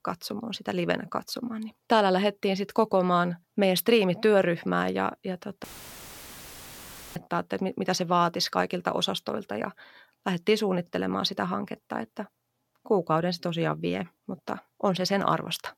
katsomaan sitä livenä katsomaan. Täällä lähdettiin sitten kokoamaan meidän striimityöryhmää ja, ja tota, tilannetta, että mitä se vaatisi kaikilta osastoilta ja Lähdettiin suunnittelemaan sitä hanketta, että kuukauden se tosiaan vie, mutta on se sen arvosta.